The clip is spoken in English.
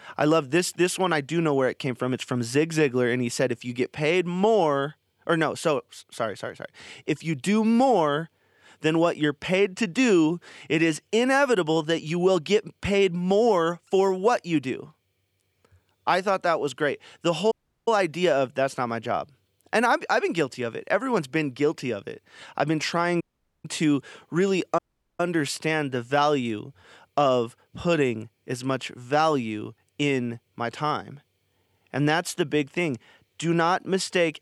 I love this. This one, I do know where it came from. It's from Zig Ziglar, and he said, If you get paid more, or no, so sorry, sorry, sorry. If you do more than what you're paid to do, it is inevitable that you will get paid more for what you do. I thought that was great. The whole idea of that's not my job. And I've, I've been guilty of it. Everyone's been guilty of it. I've been trying to really understand the value of putting. As much value in my time. And that's the big thing. Do not mistake